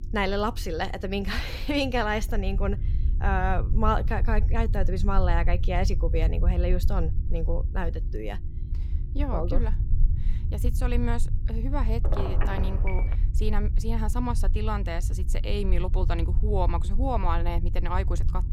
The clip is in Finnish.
näille lapsille, että minkä, minkälaista niinku, ka, käyttäytymismalleja ja kaikkia esikuvia niinku heille just on niin näytetty. Joo, kyllä. Ja sitten se oli myös hyvä hetki, tai niinku siinä, siinähän samassa tilanteessa sit se Amy lopulta niinku huomaa, kun se huomaa ne, miten ne aikuiset